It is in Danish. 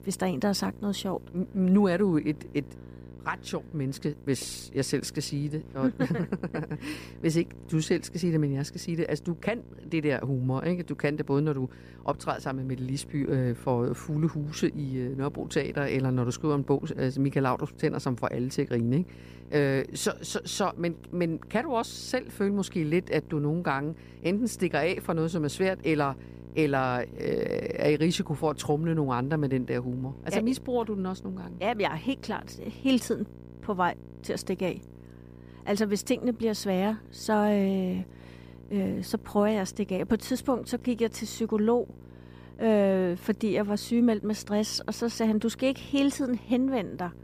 hvis der er en, der har sagt noget sjovt. N- nu er du et... et ret sjovt menneske, hvis jeg selv skal sige det. Og, hvis ikke du selv skal sige det, men jeg skal sige det. Altså, du kan det der humor, ikke? Du kan det både, når du optræder sammen med Mette Lisby øh, for fulde huse i øh, Nørrebro Teater, eller når du skriver en bog, altså, tænder, som får alle til at grine, ikke? Øh, så, så, så, men, men kan du også selv føle måske lidt, at du nogle gange enten stikker af for noget, som er svært, eller eller øh, er i risiko for at trumle nogle andre med den der humor. Altså ja, misbruger du den også nogle gange? Ja, men jeg er helt klart hele tiden på vej til at stikke af. Altså hvis tingene bliver svære, så øh, øh, så prøver jeg at stikke af. På et tidspunkt så gik jeg til psykolog, øh, fordi jeg var sygemeldt med stress, og så sagde han, du skal ikke hele tiden henvende dig.